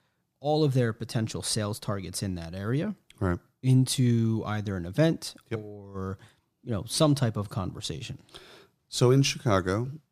all of their potential sales targets in that area right. into either an event yep. or you know some type of conversation so in chicago uh,